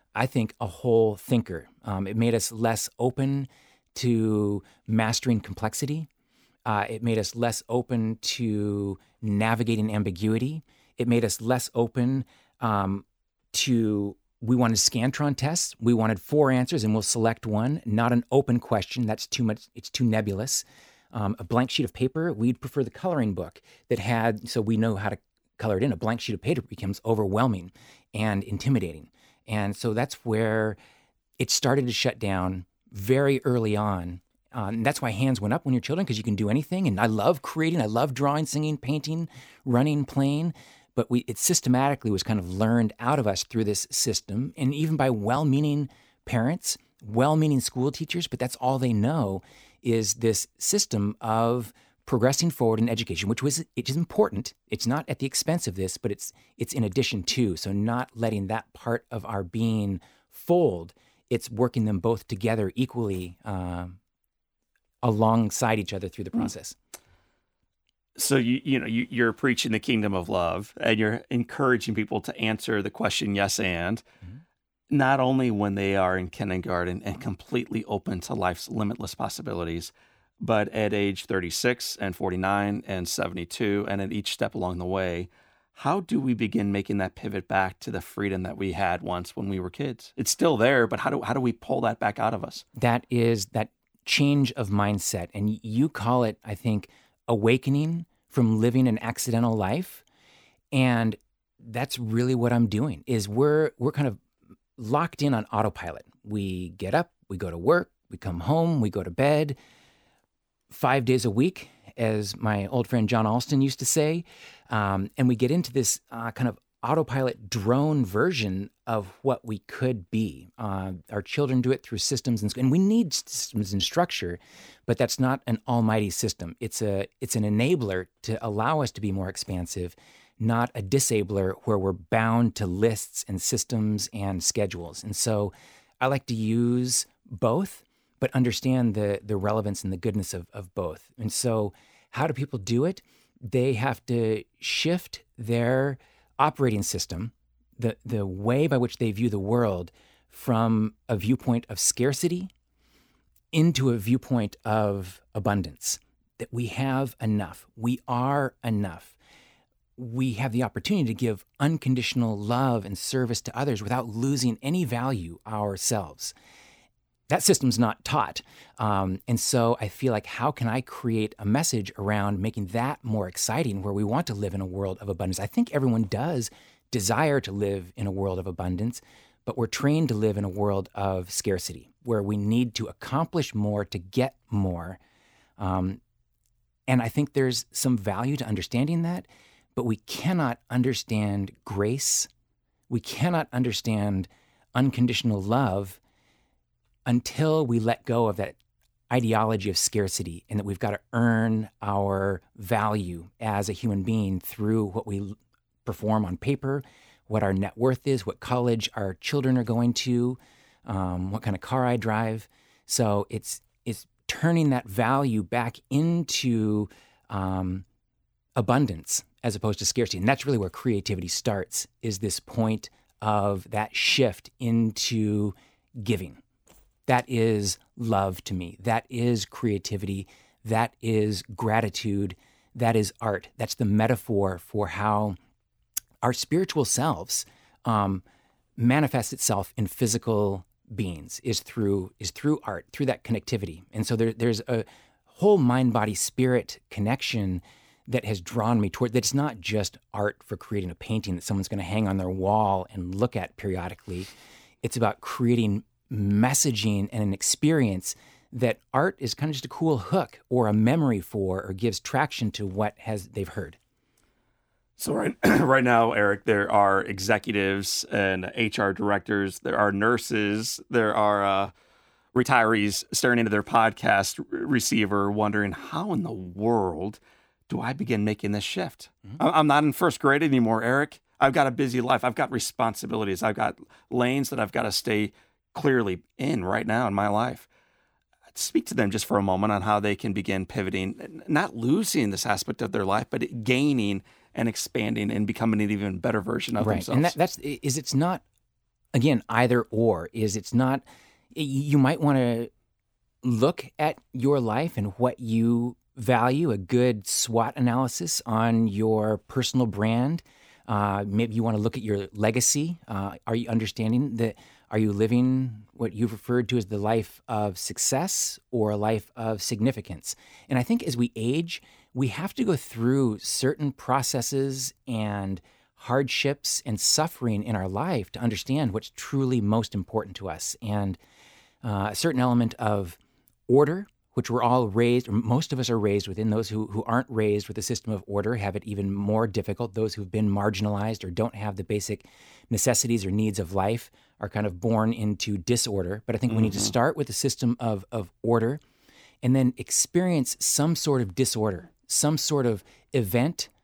I think, a whole thinker. Um, it made us less open to mastering complexity. Uh, it made us less open to navigating ambiguity. It made us less open um, to we wanted scantron tests we wanted four answers and we'll select one not an open question that's too much it's too nebulous um, a blank sheet of paper we'd prefer the coloring book that had so we know how to color it in a blank sheet of paper becomes overwhelming and intimidating and so that's where it started to shut down very early on uh, and that's why hands went up when you're children because you can do anything and i love creating i love drawing singing painting running playing but we, it systematically was kind of learned out of us through this system. And even by well meaning parents, well meaning school teachers, but that's all they know is this system of progressing forward in education, which was, it is important. It's not at the expense of this, but it's, it's in addition to. So, not letting that part of our being fold, it's working them both together equally uh, alongside each other through the process. Mm-hmm so you you know you you're preaching the kingdom of love and you're encouraging people to answer the question "Yes and" mm-hmm. not only when they are in kindergarten and completely open to life's limitless possibilities, but at age thirty six and forty nine and seventy two and at each step along the way, how do we begin making that pivot back to the freedom that we had once when we were kids? It's still there, but how do how do we pull that back out of us? That is that change of mindset, and you call it i think awakening from living an accidental life and that's really what i'm doing is we're we're kind of locked in on autopilot we get up we go to work we come home we go to bed five days a week as my old friend john Alston used to say um, and we get into this uh, kind of Autopilot drone version of what we could be. Uh, our children do it through systems and, and we need systems and structure, but that's not an almighty system. It's a it's an enabler to allow us to be more expansive, not a disabler where we're bound to lists and systems and schedules. And so, I like to use both, but understand the the relevance and the goodness of of both. And so, how do people do it? They have to shift their Operating system, the, the way by which they view the world from a viewpoint of scarcity into a viewpoint of abundance. That we have enough, we are enough. We have the opportunity to give unconditional love and service to others without losing any value ourselves. That system's not taught. Um, and so I feel like, how can I create a message around making that more exciting where we want to live in a world of abundance? I think everyone does desire to live in a world of abundance, but we're trained to live in a world of scarcity where we need to accomplish more to get more. Um, and I think there's some value to understanding that, but we cannot understand grace, we cannot understand unconditional love until we let go of that ideology of scarcity and that we've got to earn our value as a human being through what we perform on paper what our net worth is what college our children are going to um, what kind of car i drive so it's, it's turning that value back into um, abundance as opposed to scarcity and that's really where creativity starts is this point of that shift into giving that is love to me that is creativity that is gratitude that is art that's the metaphor for how our spiritual selves um, manifest itself in physical beings is through, is through art through that connectivity and so there, there's a whole mind body spirit connection that has drawn me toward that it's not just art for creating a painting that someone's going to hang on their wall and look at periodically it's about creating messaging and an experience that art is kind of just a cool hook or a memory for or gives traction to what has they've heard so right right now Eric there are executives and HR directors there are nurses there are uh, retirees staring into their podcast r- receiver wondering how in the world do I begin making this shift mm-hmm. I'm not in first grade anymore Eric I've got a busy life I've got responsibilities I've got lanes that I've got to stay. Clearly, in right now in my life, I'd speak to them just for a moment on how they can begin pivoting, not losing this aspect of their life, but gaining and expanding and becoming an even better version of right. themselves. And that, that's, is it's not, again, either or. Is it's not, you might want to look at your life and what you value, a good SWOT analysis on your personal brand. Uh, maybe you want to look at your legacy. Uh, are you understanding that? Are you living what you've referred to as the life of success or a life of significance? And I think as we age, we have to go through certain processes and hardships and suffering in our life to understand what's truly most important to us and uh, a certain element of order. Which we're all raised, or most of us are raised within. Those who, who aren't raised with a system of order have it even more difficult. Those who've been marginalized or don't have the basic necessities or needs of life are kind of born into disorder. But I think we mm-hmm. need to start with a system of, of order and then experience some sort of disorder, some sort of event,